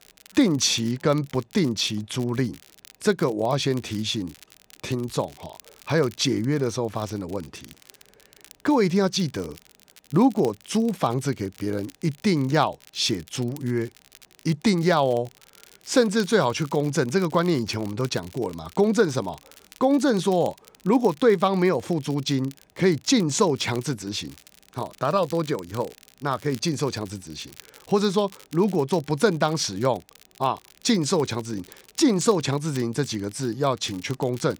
定期跟不定期租赁。这个我要先提醒听众哈、哦，还有解约的时候发生的问题。各位一定要记得，如果租房子给别人，一定要写租约，一定要哦，甚至最好去公证。这个观念以前我们都讲过了嘛，公证什么？公证说、哦，如果对方没有付租金。可以禁售强制执行，好、哦，达到多久以后，那可以禁售强制执行，或者说如果做不正当使用啊，禁售强制執行禁禁售强制执行这几个字要请去公证